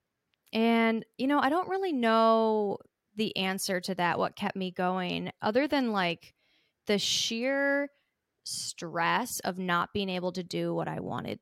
and, you know, I don't really know the answer to that, what kept me going, other than like the sheer stress of not being able to do what I wanted